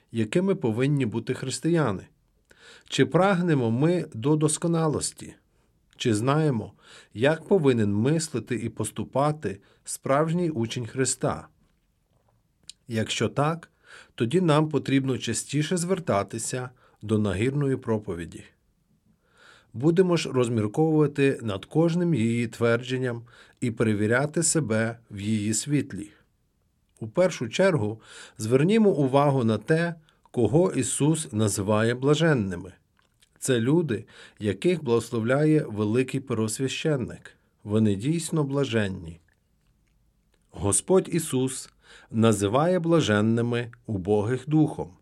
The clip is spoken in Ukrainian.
якими повинні бути християни? Чи прагнемо ми до досконалості. Чи знаємо, як повинен мислити і поступати справжній учень Христа? Якщо так, тоді нам потрібно частіше звертатися до нагірної проповіді. Будемо ж розмірковувати над кожним її твердженням і перевіряти себе в її світлі. У першу чергу звернімо увагу на те, кого Ісус називає блаженними. Це люди, яких благословляє великий первосвященник. вони дійсно блаженні. Господь Ісус називає блаженними убогих духом.